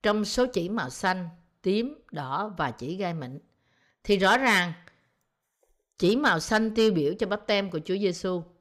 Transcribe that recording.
Trong số chỉ màu xanh, tím, đỏ và chỉ gai mịn, thì rõ ràng chỉ màu xanh tiêu biểu cho bắp tem của Chúa Giêsu.